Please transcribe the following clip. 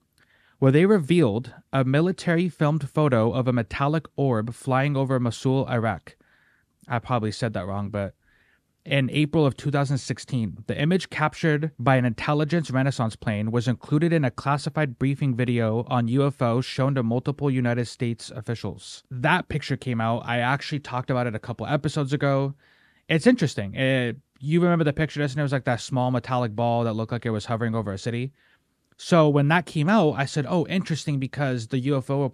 where they revealed a military filmed photo of a metallic orb flying over Mosul, Iraq. I probably said that wrong, but in April of 2016, the image captured by an intelligence renaissance plane was included in a classified briefing video on UFOs shown to multiple United States officials. That picture came out. I actually talked about it a couple episodes ago. It's interesting. It, you remember the picture, doesn't it? it? Was like that small metallic ball that looked like it was hovering over a city. So when that came out, I said, "Oh, interesting, because the UFO